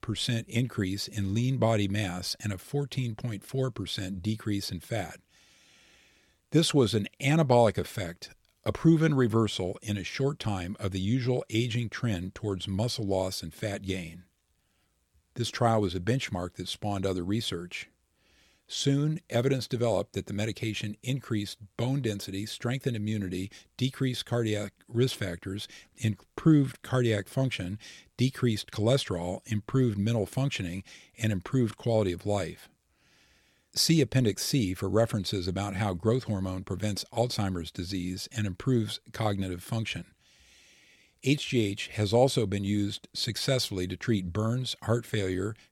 increase in lean body mass and a 14.4% decrease in fat. This was an anabolic effect, a proven reversal in a short time of the usual aging trend towards muscle loss and fat gain. This trial was a benchmark that spawned other research. Soon, evidence developed that the medication increased bone density, strengthened immunity, decreased cardiac risk factors, improved cardiac function, decreased cholesterol, improved mental functioning, and improved quality of life. See Appendix C for references about how growth hormone prevents Alzheimer's disease and improves cognitive function. HGH has also been used successfully to treat burns, heart failure,